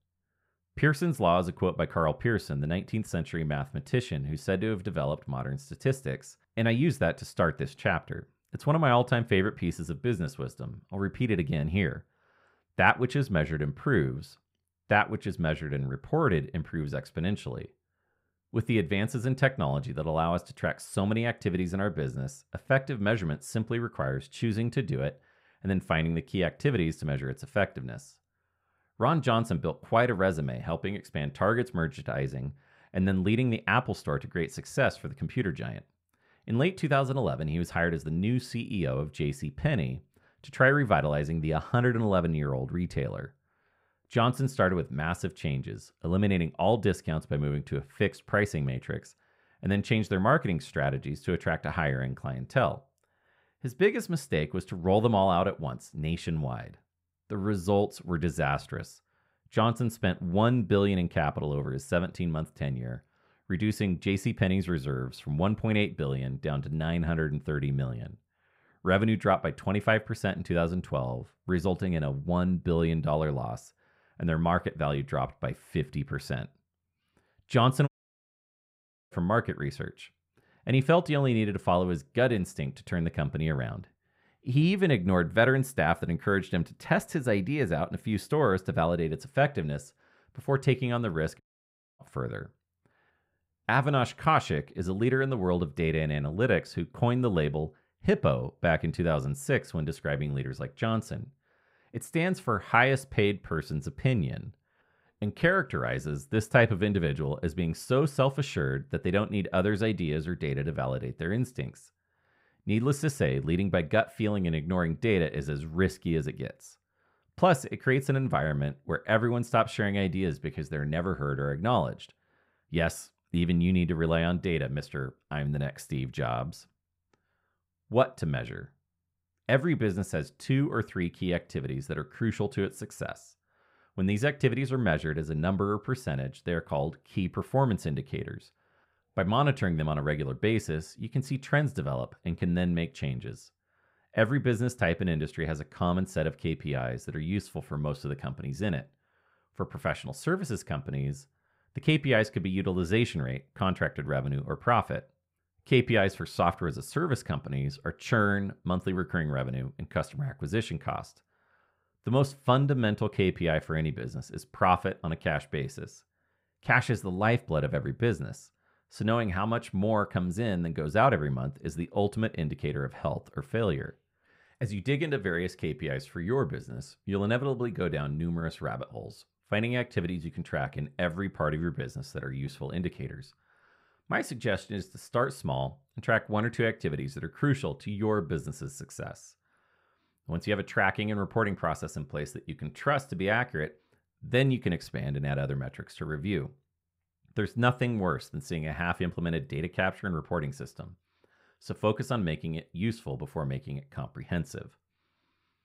pearson's law is a quote by carl pearson the 19th century mathematician who's said to have developed modern statistics and i use that to start this chapter it's one of my all time favorite pieces of business wisdom i'll repeat it again here that which is measured improves that which is measured and reported improves exponentially with the advances in technology that allow us to track so many activities in our business effective measurement simply requires choosing to do it and then finding the key activities to measure its effectiveness Ron Johnson built quite a resume, helping expand Target's merchandising and then leading the Apple Store to great success for the computer giant. In late 2011, he was hired as the new CEO of JCPenney to try revitalizing the 111 year old retailer. Johnson started with massive changes, eliminating all discounts by moving to a fixed pricing matrix, and then changed their marketing strategies to attract a higher end clientele. His biggest mistake was to roll them all out at once, nationwide the results were disastrous johnson spent $1 billion in capital over his 17-month tenure reducing jc penney's reserves from $1.8 billion down to $930 million revenue dropped by 25% in 2012 resulting in a $1 billion loss and their market value dropped by 50%. johnson from market research and he felt he only needed to follow his gut instinct to turn the company around. He even ignored veteran staff that encouraged him to test his ideas out in a few stores to validate its effectiveness before taking on the risk out further. Avinash Kashik is a leader in the world of data and analytics who coined the label "hippo" back in 2006 when describing leaders like Johnson. It stands for highest-paid person's opinion, and characterizes this type of individual as being so self-assured that they don't need others' ideas or data to validate their instincts. Needless to say, leading by gut feeling and ignoring data is as risky as it gets. Plus, it creates an environment where everyone stops sharing ideas because they're never heard or acknowledged. Yes, even you need to rely on data, Mr. I'm the next Steve Jobs. What to measure? Every business has two or three key activities that are crucial to its success. When these activities are measured as a number or percentage, they are called key performance indicators. By monitoring them on a regular basis, you can see trends develop and can then make changes. Every business type and industry has a common set of KPIs that are useful for most of the companies in it. For professional services companies, the KPIs could be utilization rate, contracted revenue, or profit. KPIs for software as a service companies are churn, monthly recurring revenue, and customer acquisition cost. The most fundamental KPI for any business is profit on a cash basis. Cash is the lifeblood of every business. So, knowing how much more comes in than goes out every month is the ultimate indicator of health or failure. As you dig into various KPIs for your business, you'll inevitably go down numerous rabbit holes, finding activities you can track in every part of your business that are useful indicators. My suggestion is to start small and track one or two activities that are crucial to your business's success. Once you have a tracking and reporting process in place that you can trust to be accurate, then you can expand and add other metrics to review. There's nothing worse than seeing a half implemented data capture and reporting system. So focus on making it useful before making it comprehensive.